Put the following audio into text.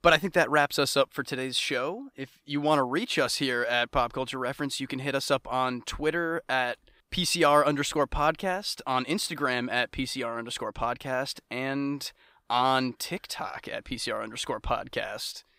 but i think that wraps us up for today's show if you want to reach us here at pop culture reference you can hit us up on twitter at PCR underscore podcast, on Instagram at PCR underscore podcast, and on TikTok at PCR underscore podcast.